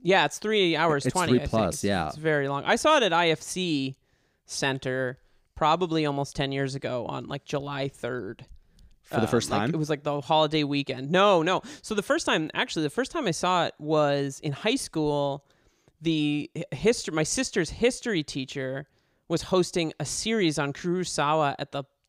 yeah it's three hours it's twenty three I plus think. It's, yeah it's very long i saw it at ifc center probably almost ten years ago on like july 3rd for the uh, first time like it was like the holiday weekend no no so the first time actually the first time i saw it was in high school the history, my sister's history teacher was hosting a series on Kurosawa at the